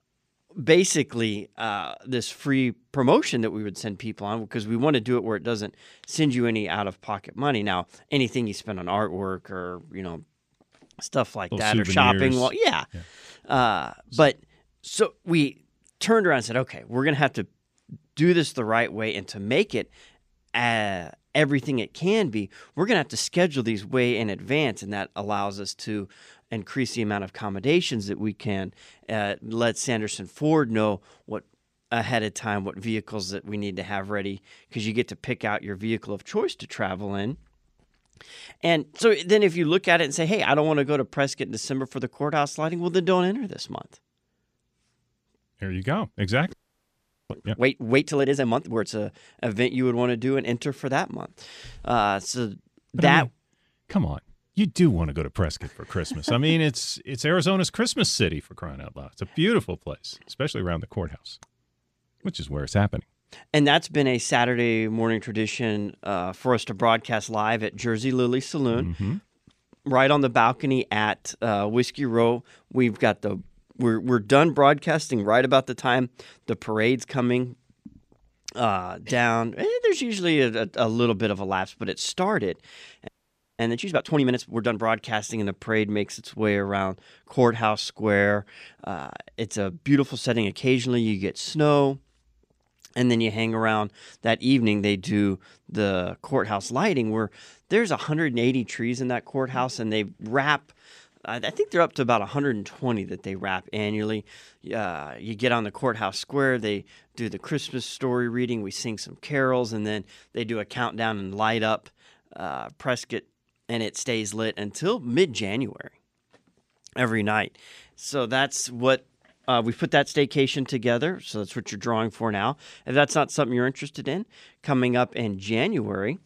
Basically, uh, this free promotion that we would send people on because we want to do it where it doesn't send you any out of pocket money. Now, anything you spend on artwork or, you know, stuff like Little that souvenirs. or shopping. Well, yeah. yeah. Uh, so. But so we turned around and said, okay, we're going to have to do this the right way and to make it uh, everything it can be, we're going to have to schedule these way in advance. And that allows us to. Increase the amount of accommodations that we can uh, let Sanderson Ford know what ahead of time what vehicles that we need to have ready because you get to pick out your vehicle of choice to travel in. And so then, if you look at it and say, "Hey, I don't want to go to Prescott in December for the courthouse lighting," well, then don't enter this month. There you go. Exactly. Yeah. Wait. Wait till it is a month where it's an event you would want to do and enter for that month. Uh, so but that. I mean, come on you do want to go to prescott for christmas i mean it's it's arizona's christmas city for crying out loud it's a beautiful place especially around the courthouse which is where it's happening and that's been a saturday morning tradition uh, for us to broadcast live at jersey lily saloon mm-hmm. right on the balcony at uh, whiskey row we've got the we're, we're done broadcasting right about the time the parade's coming uh, down and there's usually a, a little bit of a lapse but it started and it's usually about twenty minutes. We're done broadcasting, and the parade makes its way around Courthouse Square. Uh, it's a beautiful setting. Occasionally, you get snow, and then you hang around that evening. They do the Courthouse Lighting, where there's 180 trees in that courthouse, and they wrap. I think they're up to about 120 that they wrap annually. Uh, you get on the Courthouse Square. They do the Christmas Story reading. We sing some carols, and then they do a countdown and light up. Uh, Prescott, and it stays lit until mid-January every night. So that's what uh, we put that staycation together. So that's what you're drawing for now. If that's not something you're interested in, coming up in January,